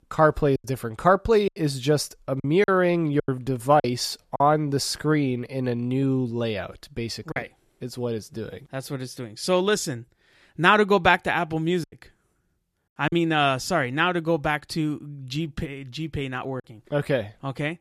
CarPlay is different. CarPlay is just a mirroring your device on the screen in a new layout, basically. Right, it's what it's doing. That's what it's doing. So listen, now to go back to Apple Music, I mean, uh, sorry, now to go back to GPay G-P- not working. Okay, okay,